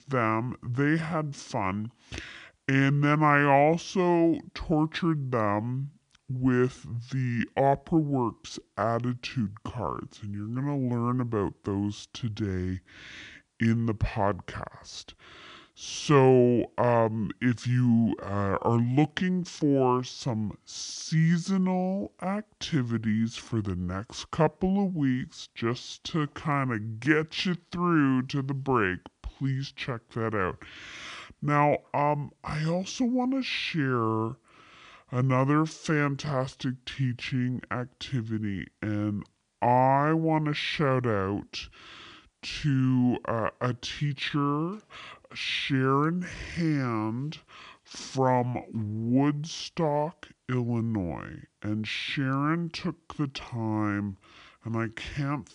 them they had fun and then i also tortured them with the opera works attitude cards and you're going to learn about those today in the podcast so um, if you uh, are looking for some seasonal activities for the next couple of weeks just to kind of get you through to the break please check that out now um, i also want to share another fantastic teaching activity and i want to shout out to a teacher, Sharon Hand from Woodstock, Illinois. And Sharon took the time, and I can't